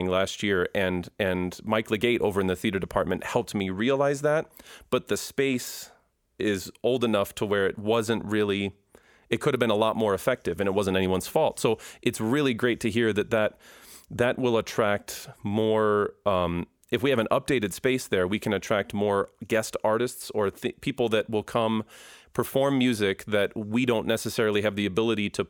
last year and and mike legate over in the theater department helped me realize that but the space is old enough to where it wasn't really it could have been a lot more effective and it wasn't anyone's fault so it's really great to hear that that that will attract more um, if we have an updated space there we can attract more guest artists or th- people that will come. Perform music that we don't necessarily have the ability to